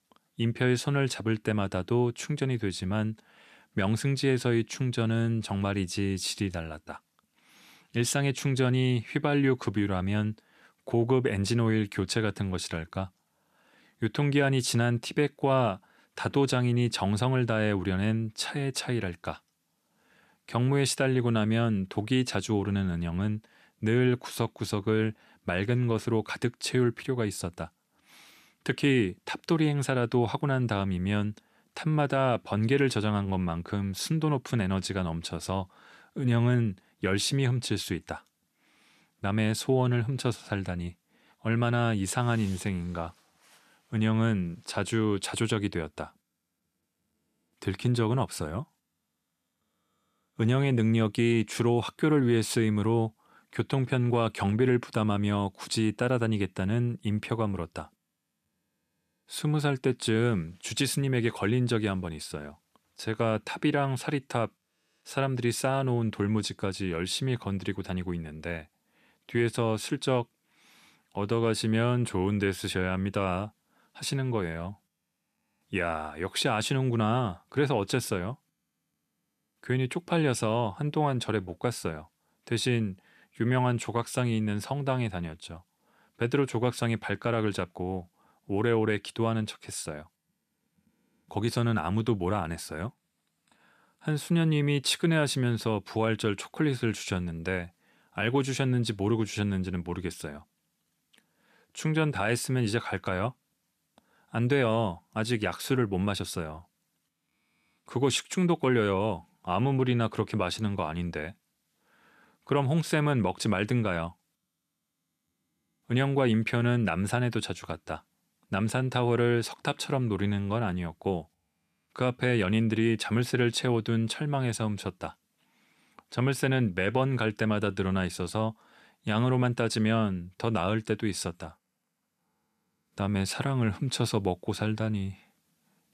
임표의 손을 잡을 때마다도 충전이 되지만 명승지에서의 충전은 정말이지 질이 달랐다. 일상의 충전이 휘발유 급유라면 고급 엔진오일 교체 같은 것이랄까? 유통기한이 지난 티백과 다도장인이 정성을 다해 우려낸 차의 차이랄까? 경무에 시달리고 나면 독이 자주 오르는 은영은 늘 구석구석을 맑은 것으로 가득 채울 필요가 있었다. 특히 탑돌이 행사라도 하고 난 다음이면 탑마다 번개를 저장한 것만큼 순도 높은 에너지가 넘쳐서 은영은 열심히 훔칠 수 있다. 남의 소원을 훔쳐서 살다니 얼마나 이상한 인생인가. 은영은 자주 자조적이 되었다. 들킨 적은 없어요. 은영의 능력이 주로 학교를 위해 쓰이므로 교통편과 경비를 부담하며 굳이 따라다니겠다는 인표가 물었다. 스무살 때쯤 주지스님에게 걸린 적이 한번 있어요. 제가 탑이랑 사리탑, 사람들이 쌓아놓은 돌무지까지 열심히 건드리고 다니고 있는데 뒤에서 슬쩍 얻어가시면 좋은 데 쓰셔야 합니다. 하시는 거예요. 야 역시 아시는구나. 그래서 어쨌어요? 괜히 쪽팔려서 한동안 절에 못 갔어요. 대신 유명한 조각상이 있는 성당에 다녔죠. 베드로 조각상이 발가락을 잡고 오래오래 기도하는 척했어요. 거기서는 아무도 뭐라 안 했어요. 한 수녀님이 치근해하시면서 부활절 초콜릿을 주셨는데 알고 주셨는지 모르고 주셨는지는 모르겠어요. 충전 다 했으면 이제 갈까요? 안 돼요. 아직 약수를 못 마셨어요. 그거 식중독 걸려요. 아무 물이나 그렇게 마시는 거 아닌데. 그럼 홍 쌤은 먹지 말든가요? 은영과 인표는 남산에도 자주 갔다. 남산타워를 석탑처럼 노리는 건 아니었고, 그 앞에 연인들이 자물쇠를 채워둔 철망에서 훔쳤다. 자물쇠는 매번 갈 때마다 늘어나 있어서, 양으로만 따지면 더 나을 때도 있었다. 남의 사랑을 훔쳐서 먹고 살다니.